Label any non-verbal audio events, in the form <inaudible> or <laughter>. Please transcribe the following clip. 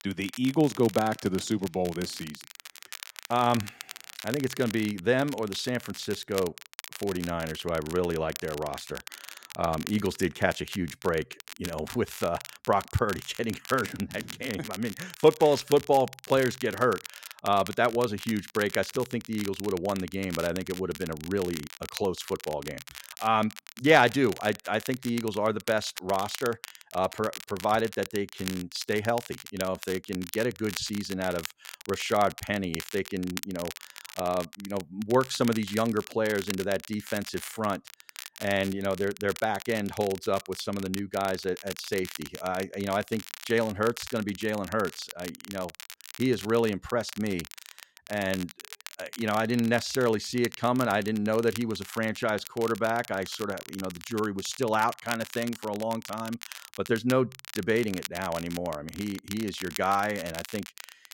Do the Eagles go back to the Super Bowl this season? Um, I think it's going to be them or the San Francisco. 49ers, who I really like their roster. Um, Eagles did catch a huge break, you know, with uh, Brock Purdy getting hurt in that game. <laughs> I mean, football's football players get hurt, uh, but that was a huge break. I still think the Eagles would have won the game, but I think it would have been a really a close football game. um Yeah, I do. I I think the Eagles are the best roster, uh, pr- provided that they can stay healthy. You know, if they can get a good season out of Rashad Penny, if they can, you know. Uh, you know, work some of these younger players into that defensive front, and you know their their back end holds up with some of the new guys at, at safety. I, you know, I think Jalen Hurts is going to be Jalen Hurts. I, you know, he has really impressed me, and uh, you know, I didn't necessarily see it coming. I didn't know that he was a franchise quarterback. I sort of, you know, the jury was still out kind of thing for a long time, but there's no debating it now anymore. I mean, he he is your guy, and I think.